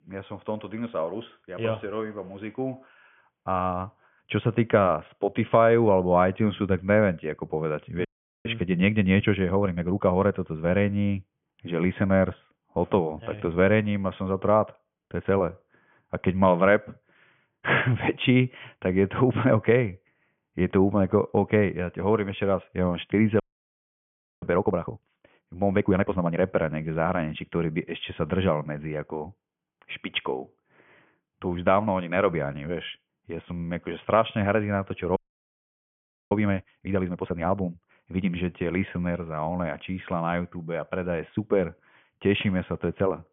ja som v tomto dinosaurus. Ja jo. proste robím iba muziku. A čo sa týka Spotify alebo iTunesu, tak neviem ti ako povedať. Vieš, hmm. keď je niekde niečo, že hovorím, jak ruka hore toto zverejní, že listeners, hotovo. Hej. Tak to zverejním a som za to rád. To je celé. A keď mal v rap väčší, tak je to úplne OK. Je to úplne ako, OK. Ja ti hovorím ešte raz, ja mám 45 rokov brachov. V môjom veku je ja ani repera nejakého zahraničí, ktorý by ešte sa držal medzi ako, špičkou. To už dávno oni nerobia ani, vieš. Ja som akože, strašne hrdina na to, čo robíme. Vydali sme posledný album vidím, že tie listener za oné a čísla na YouTube a predaje super. Tešíme sa, to je celé.